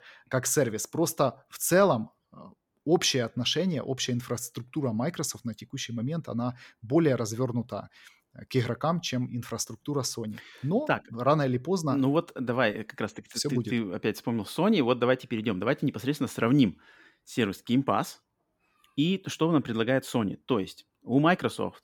как сервис. Просто в целом общее отношение, общая инфраструктура Microsoft на текущий момент, она более развернута к игрокам, чем инфраструктура Sony. Но так, рано или поздно... Ну вот давай как раз-таки, все ты, будет. ты опять вспомнил Sony, вот давайте перейдем. Давайте непосредственно сравним сервис Game Pass. И что нам предлагает Sony? То есть у Microsoft